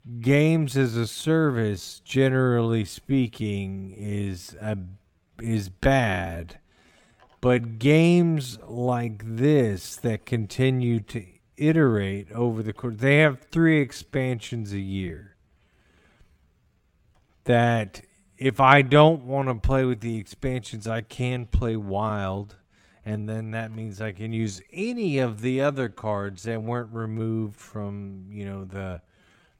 games as a service generally speaking is, a, is bad but games like this that continue to iterate over the course they have three expansions a year that if i don't want to play with the expansions i can play wild and then that means i can use any of the other cards that weren't removed from you know the,